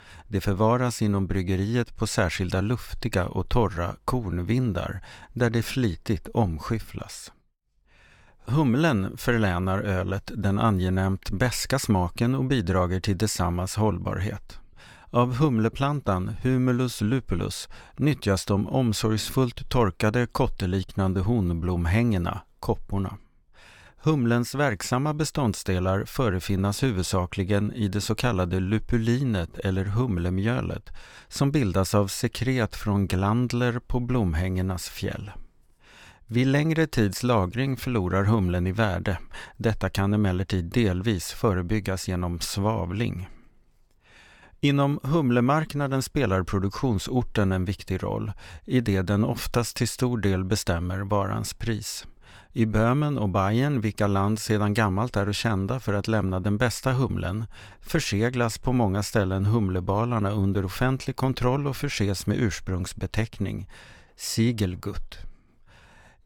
Det förvaras inom bryggeriet på särskilda luftiga och torra kornvindar, där det flitigt omskyfflas. Humlen förlänar ölet den angenämt bäska smaken och bidrar till detsammas hållbarhet. Av humleplantan, Humulus lupulus, nyttjas de omsorgsfullt torkade kotteliknande honblomhängena, kopporna. Humlens verksamma beståndsdelar förefinnas huvudsakligen i det så kallade lupulinet, eller humlemjölet, som bildas av sekret från glandler på blomhängenas fjäll. Vid längre tids lagring förlorar humlen i värde. Detta kan emellertid delvis förebyggas genom svavling. Inom humlemarknaden spelar produktionsorten en viktig roll i det den oftast till stor del bestämmer varans pris. I Böhmen och Bayern, vilka land sedan gammalt är kända för att lämna den bästa humlen, förseglas på många ställen humlebalarna under offentlig kontroll och förses med ursprungsbeteckning, sigelgutt.